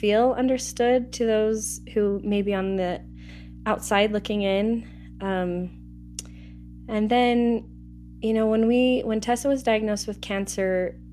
understood to those who may be on the outside looking in um, and then you know when we when tessa was diagnosed with cancer